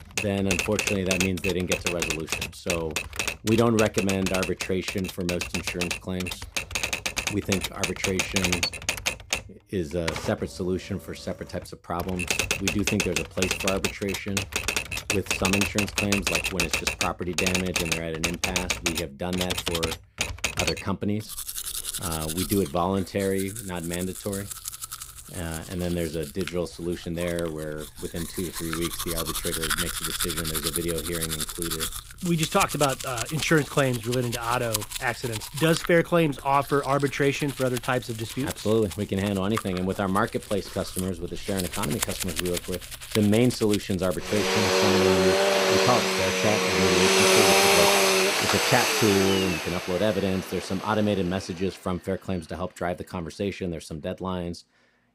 then unfortunately that means they didn't get to resolution. So we don't recommend arbitration for most insurance claims. We think arbitration is a separate solution for separate types of problems. We do think there's a place for arbitration with some insurance claims, like when it's just property damage and they're at an impasse. We have done that for other companies. Uh, we do it voluntary, not mandatory. Uh, and then there's a digital solution there where within two to three weeks, the arbitrator makes a decision. There's a video hearing included. We just talked about uh, insurance claims related to auto accidents. Does Fair Claims offer arbitration for other types of disputes? Absolutely. We can handle anything. And with our marketplace customers, with the Share and Economy customers we work with, the main solution arbitration. Some of them use, we call it Fair Chat, our mediation tool, which is like, it's a chat tool and you can upload evidence. There's some automated messages from Fair Claims to help drive the conversation. There's some deadlines.